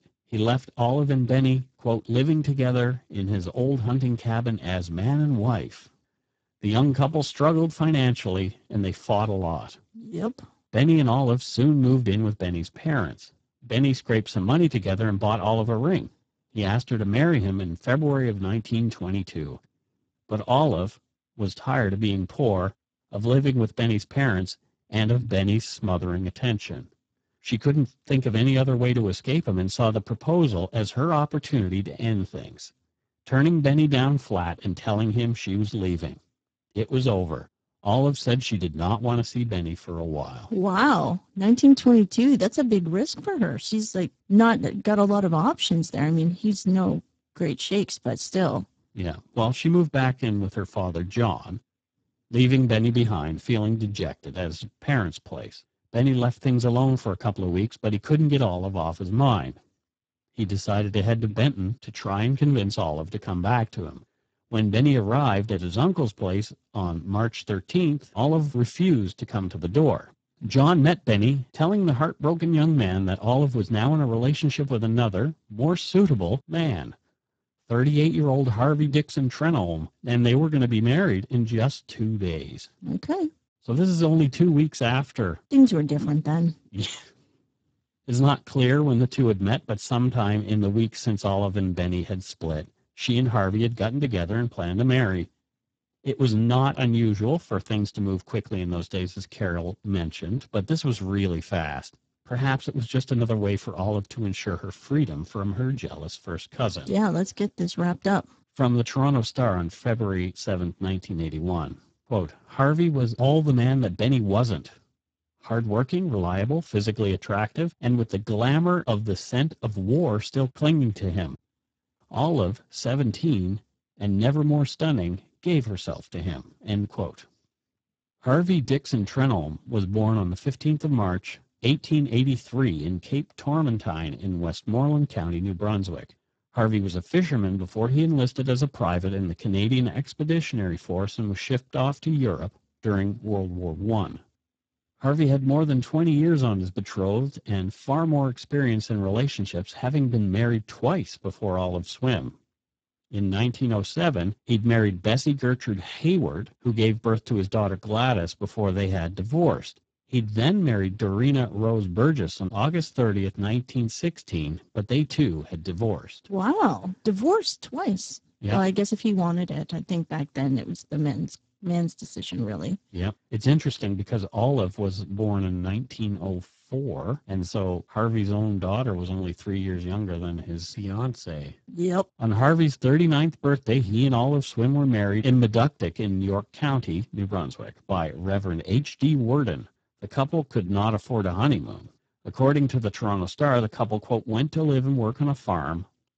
he left olive and benny quote living together in his old hunting cabin as man and wife the young couple struggled financially and they fought a lot. yep. benny and olive soon moved in with benny's parents benny scraped some money together and bought olive a ring he asked her to marry him in february of nineteen twenty two but olive was tired of being poor of living with benny's parents and of benny's smothering attention. She couldn't think of any other way to escape him and saw the proposal as her opportunity to end things, turning Benny down flat and telling him she was leaving. It was over. Olive said she did not want to see Benny for a while. Wow. 1922. That's a big risk for her. She's like not got a lot of options there. I mean, he's no great shakes, but still. Yeah. Well, she moved back in with her father, John, leaving Benny behind, feeling dejected at his parents' place. Benny left things alone for a couple of weeks, but he couldn't get Olive off his mind. He decided to head to Benton to try and convince Olive to come back to him. When Benny arrived at his uncle's place on March 13th, Olive refused to come to the door. John met Benny, telling the heartbroken young man that Olive was now in a relationship with another, more suitable man, 38 year old Harvey Dixon Trenholm, and they were going to be married in just two days. Okay. So, well, this is only two weeks after. Things were different then. it's not clear when the two had met, but sometime in the weeks since Olive and Benny had split, she and Harvey had gotten together and planned to marry. It was not unusual for things to move quickly in those days, as Carol mentioned, but this was really fast. Perhaps it was just another way for Olive to ensure her freedom from her jealous first cousin. Yeah, let's get this wrapped up. From the Toronto Star on February 7th, 1981. Quote, harvey was all the man that benny wasn't, hard working, reliable, physically attractive, and with the glamour of the scent of war still clinging to him. olive, seventeen, and never more stunning, gave herself to him." End quote. harvey dixon trenholm was born on the 15th of march, 1883, in cape tormentine, in westmoreland county, new brunswick harvey was a fisherman before he enlisted as a private in the canadian expeditionary force and was shipped off to europe during world war i. harvey had more than twenty years on his betrothed and far more experience in relationships having been married twice before olive swim in nineteen o seven he'd married bessie gertrude hayward who gave birth to his daughter gladys before they had divorced. He then married Dorina Rose Burgess on August 30th, 1916, but they too had divorced. Wow. Divorced twice. Yep. Well, I guess if he wanted it, I think back then it was the men's man's decision, really. Yeah. It's interesting because Olive was born in 1904, and so Harvey's own daughter was only three years younger than his fiance. Yep. On Harvey's 39th birthday, he and Olive Swim were married in Meductic in York County, New Brunswick, by Reverend H.D. Worden. The couple could not afford a honeymoon. According to the Toronto Star, the couple, quote, went to live and work on a farm